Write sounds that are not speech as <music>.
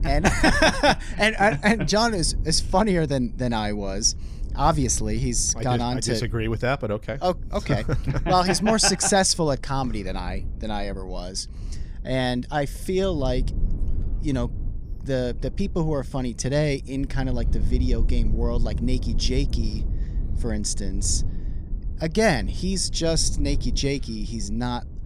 <laughs> and, and and John is is funnier than, than I was. Obviously, he's gone dis, on to I disagree with that, but okay. okay. Well he's more successful at comedy than I than I ever was. And I feel like you know, the the people who are funny today in kind of like the video game world, like Nakey Jakey, for instance, again, he's just Nakey Jakey. He's not